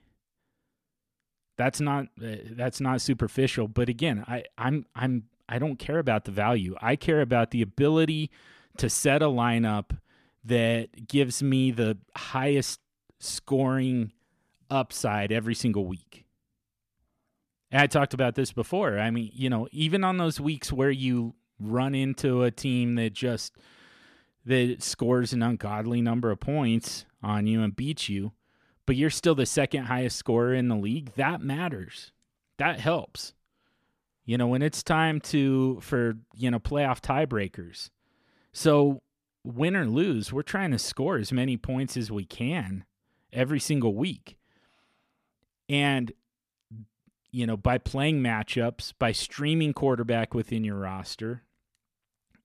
That's not that's not superficial. But again, I, I'm I'm I don't care about the value. I care about the ability to set a lineup that gives me the highest scoring upside every single week and i talked about this before i mean you know even on those weeks where you run into a team that just that scores an ungodly number of points on you and beats you but you're still the second highest scorer in the league that matters that helps you know when it's time to for you know playoff tiebreakers so win or lose, we're trying to score as many points as we can every single week. And you know, by playing matchups, by streaming quarterback within your roster,